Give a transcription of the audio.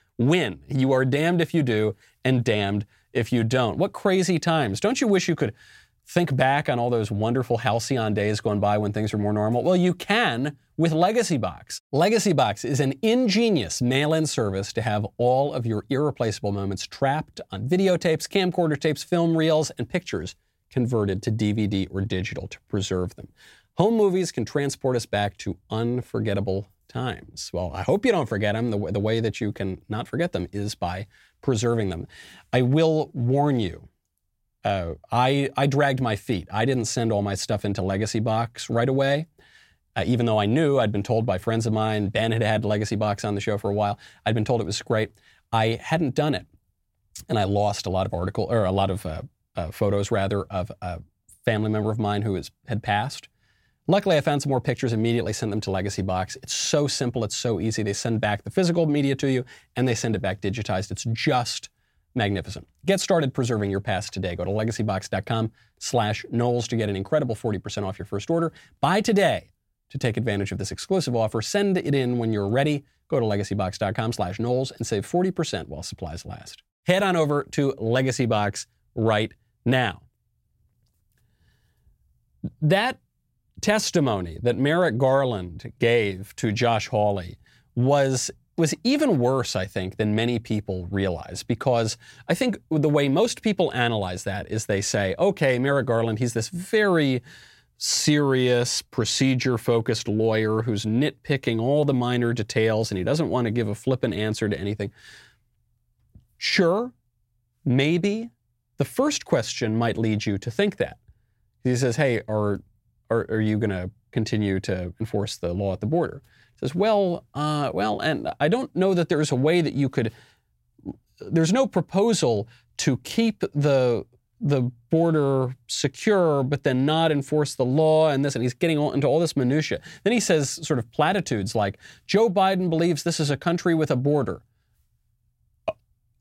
win. You are damned if you do and damned if you don't. What crazy times. Don't you wish you could think back on all those wonderful halcyon days going by when things were more normal? Well, you can with Legacy Box. Legacy Box is an ingenious mail in service to have all of your irreplaceable moments trapped on videotapes, camcorder tapes, film reels, and pictures converted to DVD or digital to preserve them. Home movies can transport us back to unforgettable times. Well, I hope you don't forget them. The, the way that you can not forget them is by preserving them. I will warn you uh, I, I dragged my feet. I didn't send all my stuff into Legacy Box right away, uh, even though I knew I'd been told by friends of mine, Ben had had Legacy Box on the show for a while, I'd been told it was great. I hadn't done it, and I lost a lot of articles or a lot of uh, uh, photos, rather, of a family member of mine who is, had passed luckily i found some more pictures immediately sent them to legacy box it's so simple it's so easy they send back the physical media to you and they send it back digitized it's just magnificent get started preserving your past today go to legacybox.com slash knowles to get an incredible 40% off your first order buy today to take advantage of this exclusive offer send it in when you're ready go to legacybox.com slash knowles and save 40% while supplies last head on over to Legacy Box right now that Testimony that Merrick Garland gave to Josh Hawley was was even worse, I think, than many people realize. Because I think the way most people analyze that is they say, "Okay, Merrick Garland, he's this very serious, procedure-focused lawyer who's nitpicking all the minor details and he doesn't want to give a flippant answer to anything." Sure, maybe the first question might lead you to think that he says, "Hey, are." Are, are you going to continue to enforce the law at the border? He says, well, uh, well, and I don't know that there is a way that you could, there's no proposal to keep the, the border secure, but then not enforce the law and this, and he's getting all into all this minutia. Then he says sort of platitudes like Joe Biden believes this is a country with a border.